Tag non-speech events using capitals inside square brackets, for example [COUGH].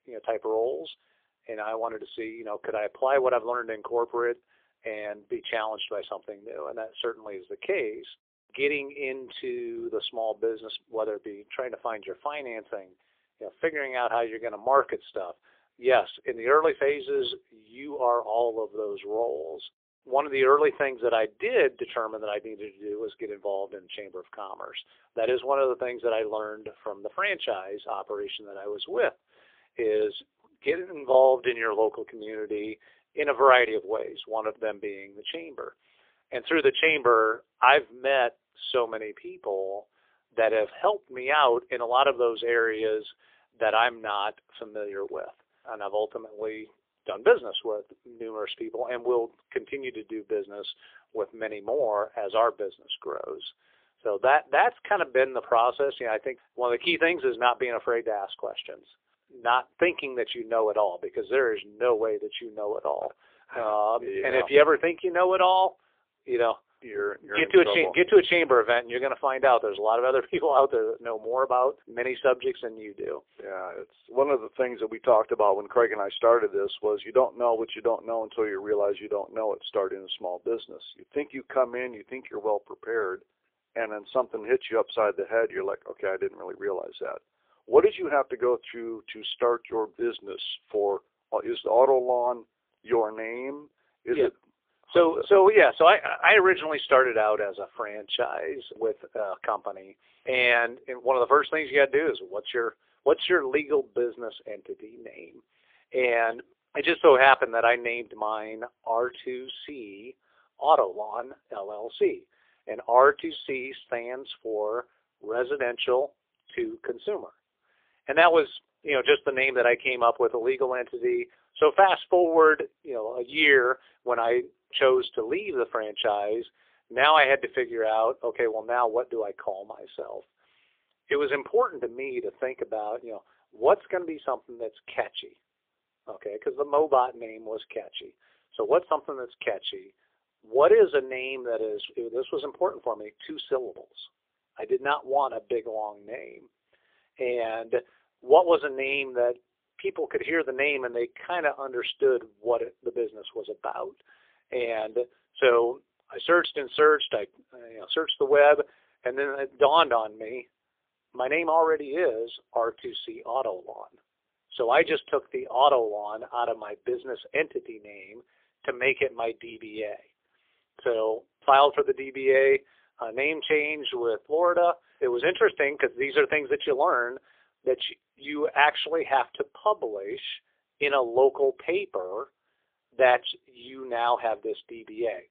know type roles and i wanted to see you know could i apply what i've learned in corporate and be challenged by something new and that certainly is the case getting into the small business whether it be trying to find your financing Know, figuring out how you're going to market stuff. Yes, in the early phases, you are all of those roles. One of the early things that I did determine that I needed to do was get involved in chamber of commerce. That is one of the things that I learned from the franchise operation that I was with. Is get involved in your local community in a variety of ways. One of them being the chamber, and through the chamber, I've met so many people that have helped me out in a lot of those areas that i'm not familiar with. and i've ultimately done business with numerous people and will continue to do business with many more as our business grows so that that's kind of been the process you know i think one of the key things is not being afraid to ask questions not thinking that you know it all because there is no way that you know it all um, [LAUGHS] yeah. and if you ever think you know it all you know. You're, you're get to in a cha- get to a chamber event, and you're going to find out there's a lot of other people out there that know more about many subjects than you do. Yeah, it's one of the things that we talked about when Craig and I started this was you don't know what you don't know until you realize you don't know it. Starting a small business, you think you come in, you think you're well prepared, and then something hits you upside the head. You're like, okay, I didn't really realize that. What did you have to go through to start your business? For is the auto lawn your name? Is yeah. it? How's so it? so yeah so I I originally started out as a franchise with a company and in, one of the first things you got to do is what's your what's your legal business entity name and it just so happened that I named mine R two C Auto Lawn LLC and R two C stands for Residential to Consumer and that was you know just the name that i came up with a legal entity so fast forward you know a year when i chose to leave the franchise now i had to figure out okay well now what do i call myself it was important to me to think about you know what's going to be something that's catchy okay cuz the mobot name was catchy so what's something that's catchy what is a name that is this was important for me two syllables i did not want a big long name and what was a name that people could hear the name and they kind of understood what it, the business was about and so i searched and searched i you know searched the web and then it dawned on me my name already is r2c autolon so i just took the autolon out of my business entity name to make it my dba so filed for the dba a name change with florida it was interesting because these are things that you learn that you actually have to publish in a local paper that you now have this DBA.